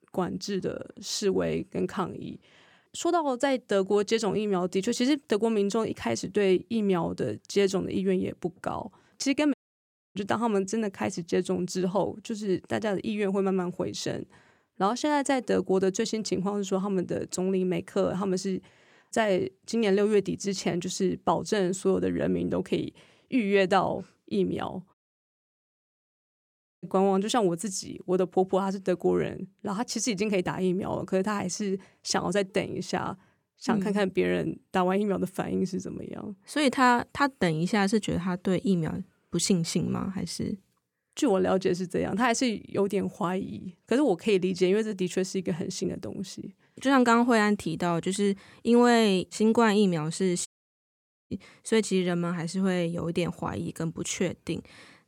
管制的示威跟抗议。说到在德国接种疫苗的，的确，其实德国民众一开始对疫苗的接种的意愿也不高。其实跟美像，就当他们真的开始接种之后，就是大家的意愿会慢慢回升。然后，现在在德国的最新情况是说，他们的总理美克，他们是在今年六月底之前，就是保证所有的人民都可以。预约到疫苗，在观望。就像我自己，我的婆婆她是德国人，然后她其实已经可以打疫苗了，可是她还是想要再等一下，想看看别人打完疫苗的反应是怎么样。嗯、所以她她等一下是觉得她对疫苗不信信吗？还是？据我了解是这样，他还是有点怀疑。可是我可以理解，因为这的确是一个很新的东西。就像刚刚惠安提到，就是因为新冠疫苗是新，所以其实人们还是会有一点怀疑跟不确定。